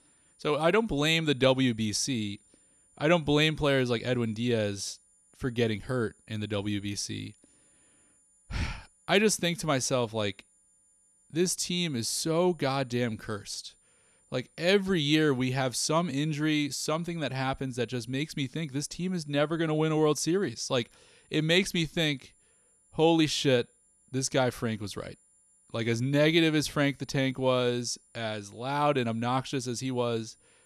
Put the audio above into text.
So I don't blame the WBC. I don't blame players like Edwin Diaz for getting hurt in the WBC. I just think to myself, like, this team is so goddamn cursed. Like every year, we have some injury, something that happens that just makes me think this team is never going to win a World Series. Like it makes me think, holy shit, this guy Frank was right. Like as negative as Frank the Tank was, as loud and obnoxious as he was,